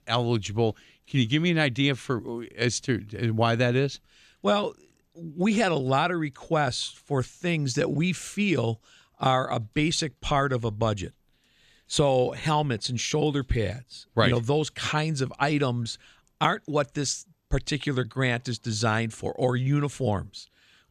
eligible can you give me an idea for as to why that is well we had a lot of requests for things that we feel are a basic part of a budget. So helmets and shoulder pads right you know those kinds of items aren't what this particular grant is designed for or uniforms